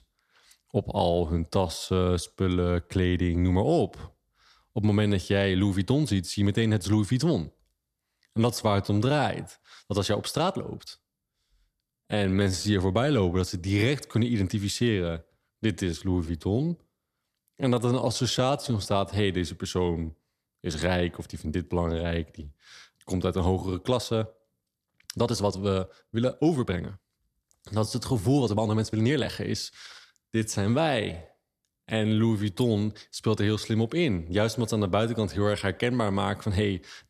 op al hun tassen, spullen, kleding, noem maar op. Op het moment dat jij Louis Vuitton ziet, zie je meteen het is Louis Vuitton. En dat is waar het om draait. Dat als jij op straat loopt. En mensen die er voorbij lopen, dat ze direct kunnen identificeren, dit is Louis Vuitton. En dat er een associatie ontstaat, hé hey, deze persoon is rijk of die vindt dit belangrijk, die komt uit een hogere klasse. Dat is wat we willen overbrengen. Dat is het gevoel wat we bij andere mensen willen neerleggen, is, dit zijn wij. En Louis Vuitton speelt er heel slim op in. Juist omdat ze aan de buitenkant heel erg herkenbaar maken van hé hey,